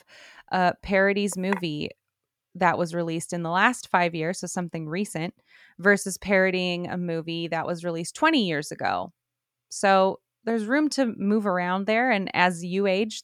a parodies movie that was released in the last 5 years so something recent versus parodying a movie that was released 20 years ago. So there's room to move around there and as you age